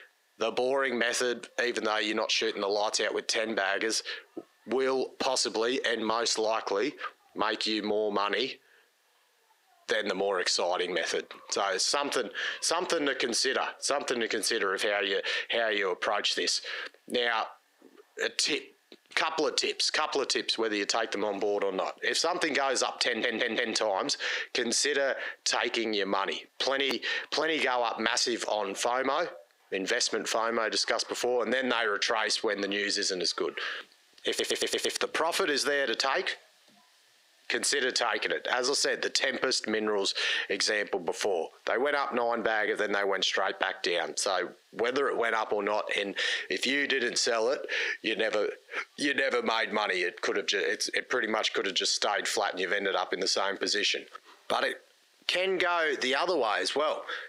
the boring method even though you're not shooting the lights out with 10 baggers will possibly and most likely make you more money than the more exciting method so it's something something to consider something to consider of how you how you approach this now a tip couple of tips couple of tips whether you take them on board or not if something goes up 10 times consider taking your money plenty plenty go up massive on fomo investment FOMO discussed before and then they retrace when the news isn't as good. If the profit is there to take, consider taking it. As I said, the Tempest Minerals example before. They went up nine bag and then they went straight back down. So whether it went up or not and if you didn't sell it, you never you never made money. It could have just it's it pretty much could have just stayed flat and you've ended up in the same position. But it can go the other way as well.